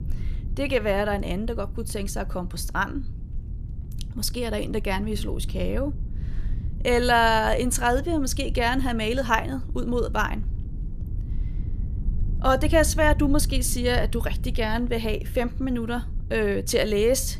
Det kan være, at der er en anden, der godt kunne tænke sig at komme på stranden. Måske er der en, der gerne vil slås i kave. Eller en tredje, vil måske gerne have malet hegnet ud mod vejen. Og det kan også være, svært, at du måske siger, at du rigtig gerne vil have 15 minutter øh, til at læse